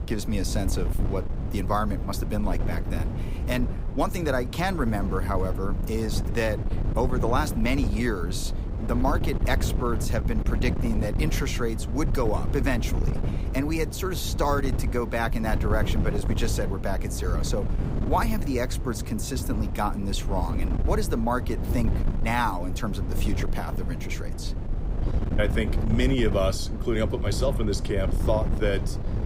gives me a sense of what. The environment must have been like back then. And one thing that I can remember, however, is that over the last many years, the market experts have been predicting that interest rates would go up eventually. And we had sort of started to go back in that direction. But as we just said, we're back at zero. So why have the experts consistently gotten this wrong? And what does the market think now in terms of the future path of interest rates? I think many of us, including I'll put myself in this camp, thought that.